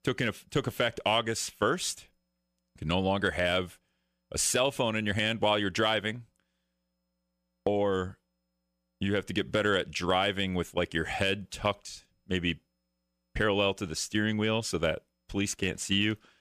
took in, took effect August 1st. You can no longer have a cell phone in your hand while you're driving. Or you have to get better at driving with like your head tucked maybe parallel to the steering wheel so that police can't see you.